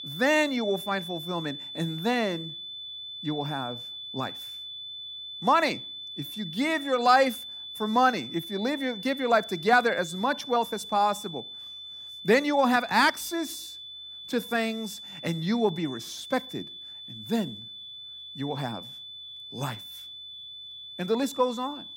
then you will find fulfillment, and then you will have life. Money. If you give your life for money, if you live, your, give your life to gather as much wealth as possible, then you will have access to things, and you will be respected, and then you will have life. And the list goes on